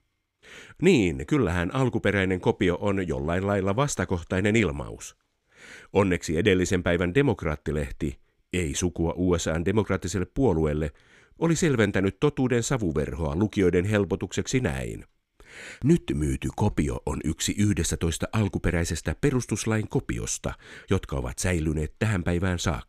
Niin, kyllähän alkuperäinen kopio on jollain lailla vastakohtainen ilmaus. Onneksi edellisen päivän demokraattilehti, ei sukua USAn demokraattiselle puolueelle, oli selventänyt totuuden savuverhoa lukijoiden helpotukseksi näin. Nyt myyty kopio on yksi yhdestä alkuperäisestä perustuslain kopiosta, jotka ovat säilyneet tähän päivään